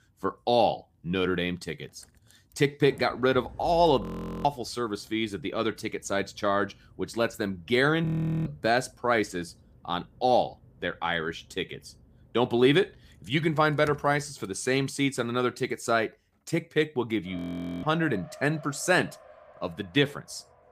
for all Notre Dame tickets. TickPick got rid of all of awful service fees that the other ticket sites charge, which lets them guarantee the best prices on all their Irish tickets. Don't believe it? if you can find better prices for the same seats on another ticket site tickpick will give you 110% of the difference